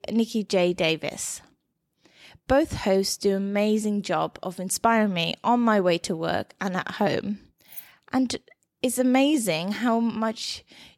Nikki J. Davis. Both hosts do an amazing job of inspiring me on my way to work and at home. And it's amazing how much